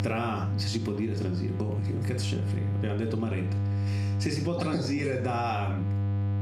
tra, se si può dire transire, boh, ma che cazzo ce ne frega, abbiamo detto rete. se si può transire da,